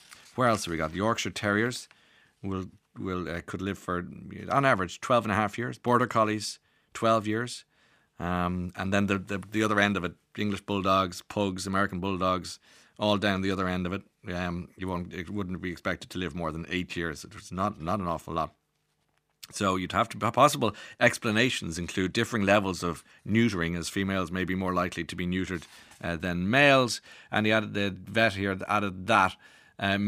where else have we got? The Yorkshire Terriers will will uh, could live for, on average, 12 and a half years. Border Collies, 12 years. Um, and then the, the the other end of it, English Bulldogs, Pugs, American Bulldogs all Down the other end of it, um, you won't it wouldn't be expected to live more than eight years, it's not, not an awful lot. So, you'd have to possible explanations include differing levels of neutering, as females may be more likely to be neutered uh, than males. And he added the vet here added that uh,